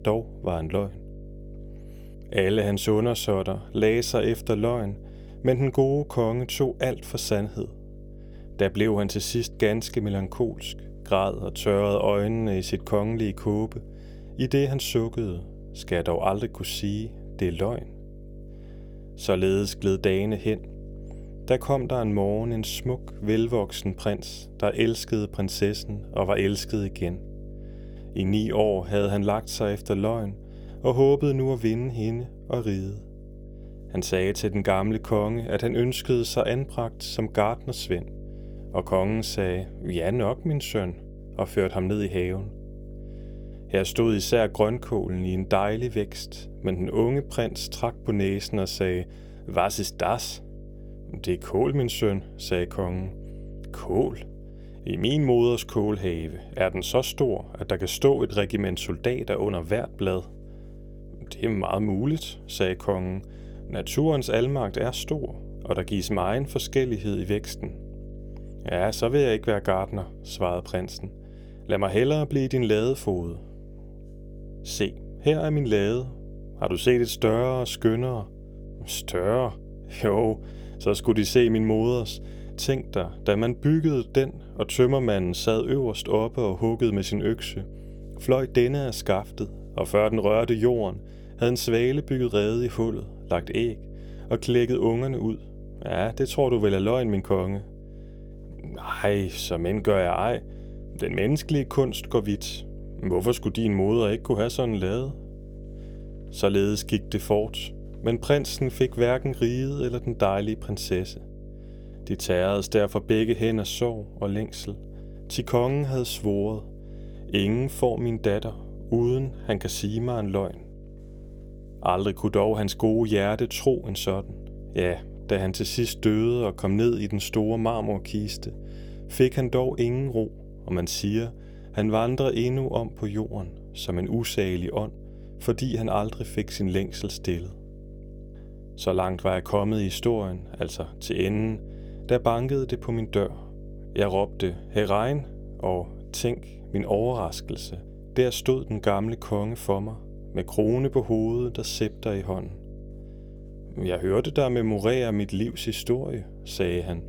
dog var en løgn. Alle hans undersåtter lagde sig efter løgn, men den gode konge tog alt for sandhed. Da blev han til sidst ganske melankolsk, græd og tørrede øjnene i sit kongelige kåbe. I det han sukkede, skal jeg dog aldrig kunne sige, det er løgn. Således gled dagene hen. Der da kom der en morgen en smuk, velvoksen prins, der elskede prinsessen og var elsket igen. I ni år havde han lagt sig efter løgn, og håbede nu at vinde hende og ride. Han sagde til den gamle konge, at han ønskede sig anbragt som gardner-svend, og kongen sagde, ja nok, min søn, og førte ham ned i haven. Her stod især grønkålen i en dejlig vækst, men den unge prins trak på næsen og sagde, was ist das? Det er kål, min søn, sagde kongen. Kål? I min moders kålhave er den så stor, at der kan stå et regiment soldater under hvert blad. Det er meget muligt, sagde kongen. Naturens almagt er stor, og der gives mig en forskellighed i væksten. Ja, så vil jeg ikke være gartner, svarede prinsen. Lad mig hellere blive din ladefod. Se, her er min lade. Har du set et større og skønnere? Større? Jo, så skulle de se min moders. Tænk dig, da man byggede den, og tømmermanden sad øverst oppe og huggede med sin økse. Fløj denne af skaftet, og før den rørte jorden, havde en svale bygget rede i hullet, lagt æg og klækket ungerne ud. Ja, det tror du vel er løgn, min konge. Nej, så mænd gør jeg ej. Den menneskelige kunst går vidt. Hvorfor skulle din moder ikke kunne have sådan lavet? lade? Således gik det fort, men prinsen fik hverken rige eller den dejlige prinsesse. De tærede derfor begge hænder sorg og længsel. Til kongen havde svoret, ingen får min datter, uden han kan sige mig en løgn. Aldrig kunne dog hans gode hjerte tro en sådan. Ja, da han til sidst døde og kom ned i den store marmorkiste, fik han dog ingen ro, og man siger, han vandrede endnu om på jorden, som en usagelig ånd, fordi han aldrig fik sin længsel stillet. Så langt var jeg kommet i historien, altså til enden, da bankede det på min dør. Jeg råbte, herregn, og tænk min overraskelse, der stod den gamle konge for mig, med krone på hovedet der scepter i hånden. Jeg hørte dig memorere mit livs sagde han,